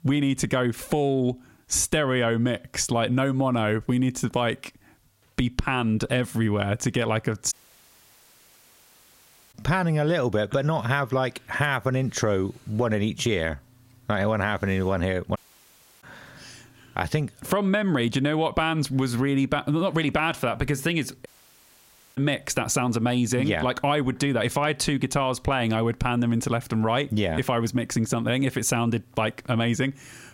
we need to go full stereo mix, like no mono. We need to like be panned everywhere to get like a panning a little bit, but not have like half an intro one in each year, like one half in one here, one I think from memory, do you know what bands was really bad? Not really bad for that because the thing is the mix that sounds amazing. Yeah. Like I would do that. If I had two guitars playing, I would pan them into left and right. Yeah. If I was mixing something, if it sounded like amazing.